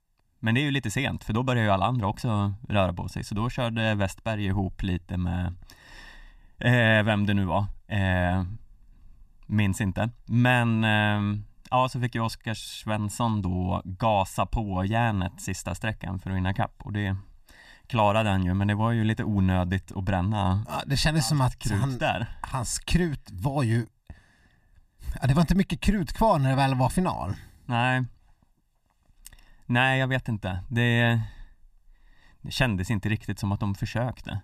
Men det är ju lite sent för då börjar ju alla andra också röra på sig så då körde Västberg ihop lite med eh, Vem det nu var eh, Minns inte Men, eh, ja så fick ju Oskar Svensson då gasa på järnet sista sträckan för att vinna kapp. och det klarade han ju men det var ju lite onödigt att bränna Ja det kändes allt. som att han, där. hans krut var ju Ja det var inte mycket krut kvar när det väl var final Nej Nej, jag vet inte. Det... det kändes inte riktigt som att de försökte.